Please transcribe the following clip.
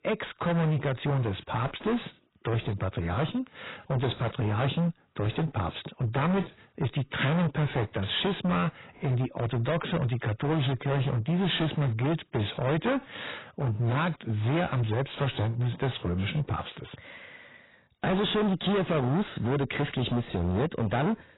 Exkommunikation des Papstes durch den patriarchen und des patriarchen durch den papst und damit ist die trennung perfekt das schisma in die orthodoxe und die katholische kirche und dieses schisma gilt bis heute und nagt sehr am selbstverständnis des römischen papstes also schon die kiewer rus wurde christlich missioniert und dann